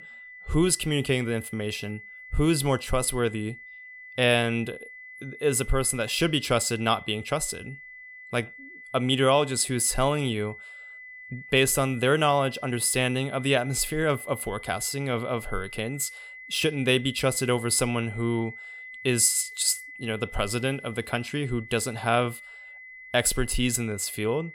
who's communicating the information who's more trustworthy and is a person that should be trusted not being trusted like a meteorologist who's telling you based on their knowledge understanding of the atmosphere of, of forecasting of, of hurricanes shouldn't they be trusted over someone who is just you know the president of the country who doesn't have expertise in this field